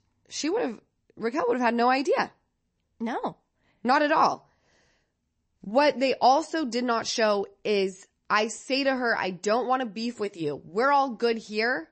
she would have Raquel would have had no idea. No, not at all." What they also did not show is I say to her, I don't want to beef with you. We're all good here